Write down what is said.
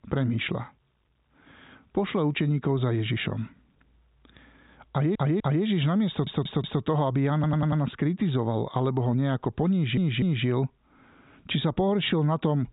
premýšľa. Pošle učeníkov za Ježišom. A Ježiš namiesto toho, aby Jána skritizoval alebo ho nejako ponížil, či sa pohoršil na tom,